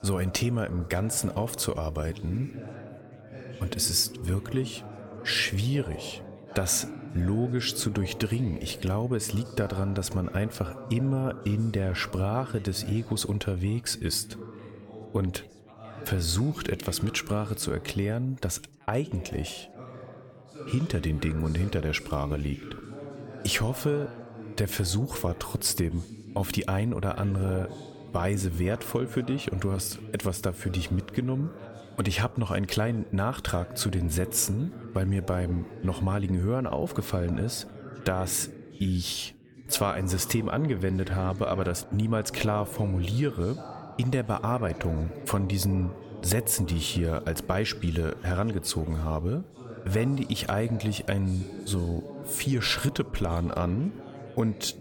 so ein Thema im Ganzen aufzuarbeiten. Und es ist wirklich schwierig, dass Logisch zu durchdringen. Ich glaube, es liegt daran, dass man einfach immer in der Sprache des Egos unterwegs ist und versucht, etwas mit Sprache zu erklären, das eigentlich hinter den Dingen und hinter der Sprache liegt. Ich hoffe, der Versuch war trotzdem auf die ein oder andere Weise wertvoll für dich und du hast etwas da für dich mitgenommen. Und ich habe noch einen kleinen Nachtrag zu den Sätzen weil mir beim nochmaligen Hören aufgefallen ist, dass ich zwar ein System angewendet habe, aber das niemals klar formuliere. In der Bearbeitung von diesen Sätzen, die ich hier als Beispiele herangezogen habe, wende ich eigentlich einen so vier Schritte Plan an. Und